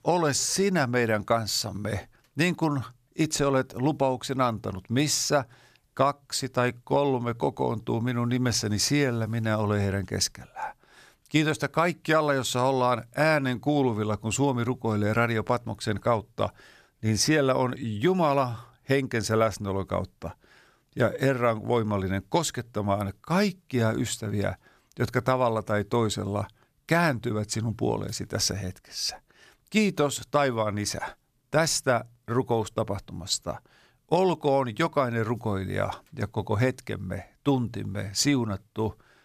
ole sinä meidän kanssamme, niin kuin itse olet lupauksen antanut, missä kaksi tai kolme kokoontuu minun nimessäni siellä, minä olen heidän keskellä. Kiitos, kaikki kaikkialla, jossa ollaan äänen kuuluvilla, kun Suomi rukoilee radiopatmoksen kautta, niin siellä on Jumala henkensä läsnäolon kautta ja Herran voimallinen koskettamaan kaikkia ystäviä, jotka tavalla tai toisella kääntyvät sinun puoleesi tässä hetkessä. Kiitos Taivaan Isä tästä. Olko Olkoon jokainen rukoilija ja koko hetkemme, tuntimme siunattu